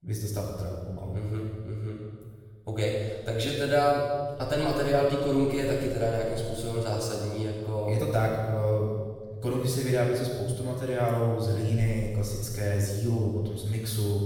by jste dostal otravu pomalu. Uh-huh, uh-huh. Ok, takže teda a ten materiál té korunky je taky teda nějakým způsobem zásadní, jako... Je to tak, korunky se vydávají ze spoustu materiálů, z hlíny klasické, z jílu, potom z mixu,